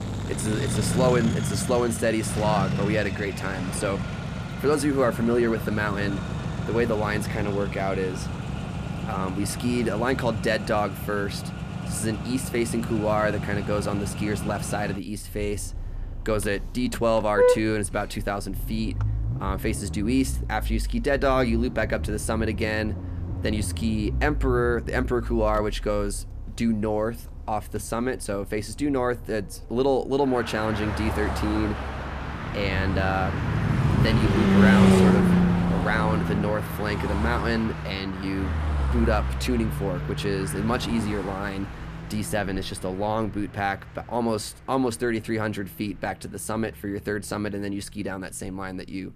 a, it's a slow and it's a slow and steady slog, but we had a great time. So for those of you who are familiar with the mountain, the way the lines kind of work out is, um, we skied a line called dead dog first. This is an east facing couloir that kind of goes on the skier's left side of the east face. Goes at D12R2, and it's about 2,000 feet. Uh, faces due east. After you ski Dead Dog, you loop back up to the summit again. Then you ski Emperor, the Emperor Couloir, which goes due north off the summit. So faces due north. It's a little, little more challenging, D13. And uh, then you loop around, sort of around the north flank of the mountain, and you boot up tuning fork, which is a much easier line. D7 is just a long boot pack, but almost almost 3,300 feet back to the summit for your third summit and then you ski down that same line that you